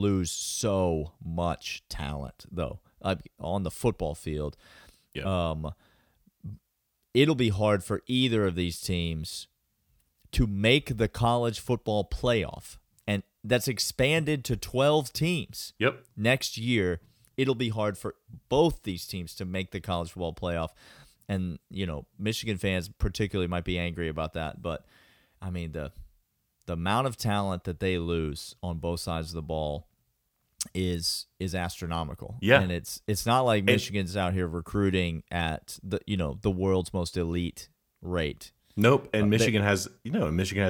lose so much talent though uh, on the football field. Yeah. Um it'll be hard for either of these teams to make the college football playoff and that's expanded to 12 teams. Yep. Next year It'll be hard for both these teams to make the college football playoff, and you know Michigan fans particularly might be angry about that. But I mean the the amount of talent that they lose on both sides of the ball is is astronomical. Yeah, and it's it's not like Michigan's it, out here recruiting at the you know the world's most elite rate. Nope, and but Michigan they, has you know Michigan